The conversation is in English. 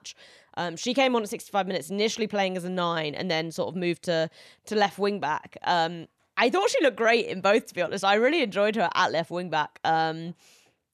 Um, she came on at 65 minutes, initially playing as a nine and then sort of moved to, to left wing back. Um, I thought she looked great in both, to be honest. I really enjoyed her at left wing back. Um,